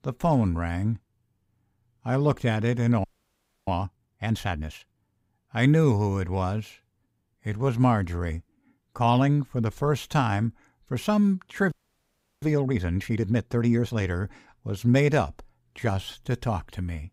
the phone rang. I looked at it in awe and sadness. I knew who it was. It was Marjorie, calling for the first time for some trivial reason she'd admit thirty years later was made up just to talk to me.